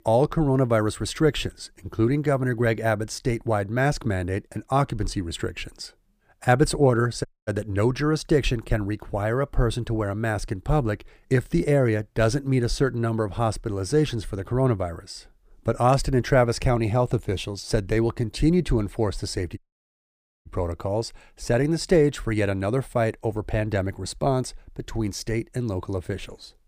all coronavirus restrictions, including Governor Greg Abbott's statewide mask mandate and occupancy restrictions. Abbott's order said that no jurisdiction can require a person to wear a mask in public if the area doesn't meet a certain number of hospitalizations for the coronavirus. But Austin and Travis County health officials said they will continue to enforce the safety protocols, setting the stage for yet another fight over pandemic response between state and local officials.